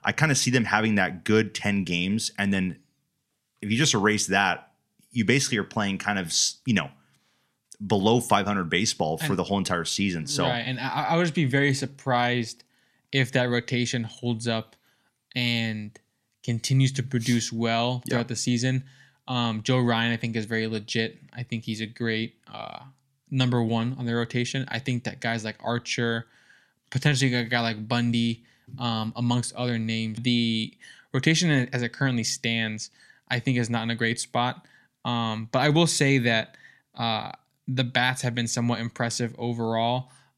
I kind of see them having that good 10 games, and then. If you just erase that, you basically are playing kind of, you know, below 500 baseball for and, the whole entire season. So, right. and I, I would just be very surprised if that rotation holds up and continues to produce well throughout yeah. the season. Um Joe Ryan, I think, is very legit. I think he's a great uh number one on the rotation. I think that guys like Archer, potentially a guy like Bundy, um, amongst other names, the rotation as it currently stands. I think is not in a great spot um, but I will say that uh, the bats have been somewhat impressive overall